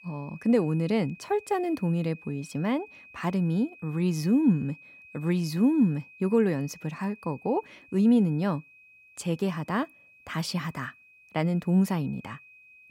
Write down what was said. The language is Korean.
어, 근데 오늘은 철자는 동일해 보이지만 발음이 resume. resume 이걸로 연습을 할 거고 의미는요 재개하다 다시 하다라는 동사입니다